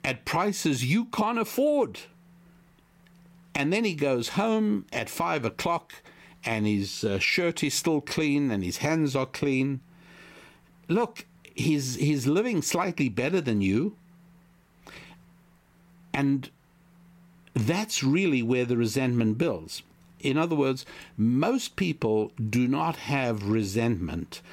at prices you can't afford. And then he goes home at five o'clock, and his shirt is still clean, and his hands are clean. Look he's he's living slightly better than you and that's really where the resentment builds in other words most people do not have resentment